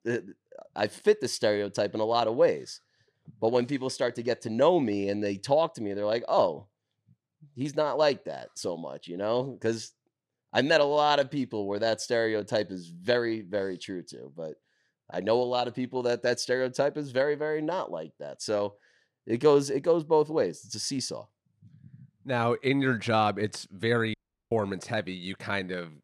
I fit the stereotype in a lot of ways. But when people start to get to know me and they talk to me, they're like, oh, he's not like that so much, you know? Because i met a lot of people where that stereotype is very, very true to. But I know a lot of people that that stereotype is very, very not like that. So, it goes it goes both ways it's a seesaw now in your job it's very performance heavy you kind of